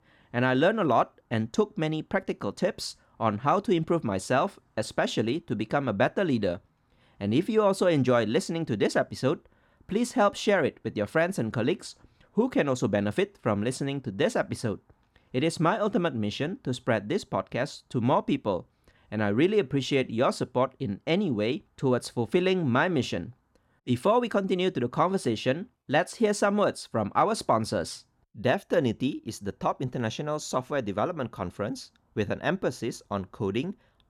and I learned a lot and took many practical tips on how to improve myself, especially to become a better leader. And if you also enjoyed listening to this episode, please help share it with your friends and colleagues who can also benefit from listening to this episode. It is my ultimate mission to spread this podcast to more people, and I really appreciate your support in any way towards fulfilling my mission. Before we continue to the conversation, let's hear some words from our sponsors. DevTernity is the top international software development conference with an emphasis on coding,